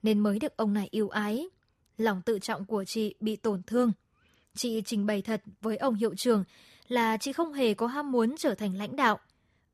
nên mới được ông này yêu ái lòng tự trọng của chị bị tổn thương chị trình bày thật với ông hiệu trưởng là chị không hề có ham muốn trở thành lãnh đạo